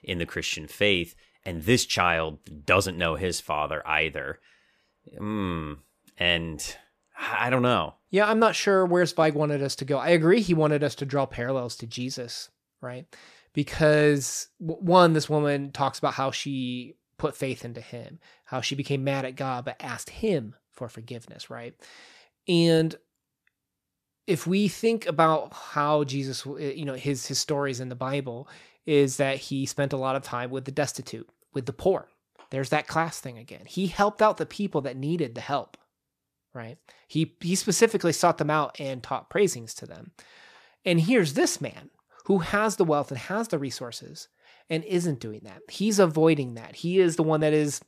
in the Christian faith, and this child doesn't know his father either. Hmm. And I don't know. Yeah, I'm not sure where Zweig wanted us to go. I agree he wanted us to draw parallels to Jesus right because one this woman talks about how she put faith into him how she became mad at God but asked him for forgiveness right and if we think about how Jesus you know his his stories in the bible is that he spent a lot of time with the destitute with the poor there's that class thing again he helped out the people that needed the help right he he specifically sought them out and taught praisings to them and here's this man who has the wealth and has the resources and isn't doing that he's avoiding that he is the one that is